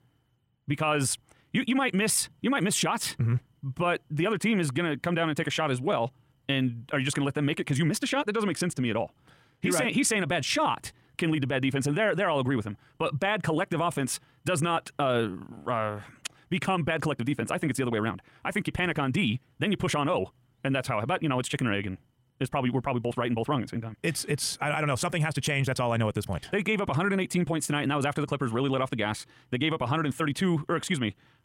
Because you you might miss you might miss shots, mm-hmm. but the other team is gonna come down and take a shot as well. And are you just gonna let them make it because you missed a shot? That doesn't make sense to me at all. He's, right. saying, he's saying a bad shot can lead to bad defense and they're, they're all agree with him but bad collective offense does not uh, uh, become bad collective defense i think it's the other way around i think you panic on d then you push on o and that's how I, but you know it's chicken or egg and it's probably we're probably both right and both wrong at the same time it's it's I, I don't know something has to change that's all i know at this point they gave up 118 points tonight and that was after the clippers really let off the gas they gave up 132 or excuse me